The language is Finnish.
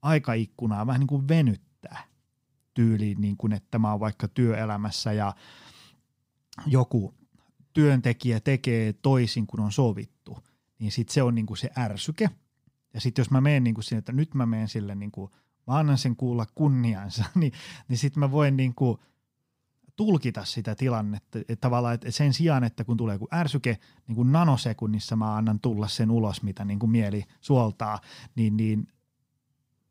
aikaikkunaa, vähän niin kuin venyttää tyyliin, niin kun, että mä oon vaikka työelämässä ja joku työntekijä tekee toisin, kun on sovittu, niin sit se on niin se ärsyke. Ja sitten jos mä menen niin sinne, että nyt mä menen sille, niin kun, mä annan sen kuulla kunniansa, niin, niin sitten mä voin niin kun, tulkita sitä tilannetta. Että tavallaan että sen sijaan, että kun tulee kun ärsyke, niin kuin nanosekunnissa mä annan tulla sen ulos, mitä niin mieli suoltaa, niin, niin,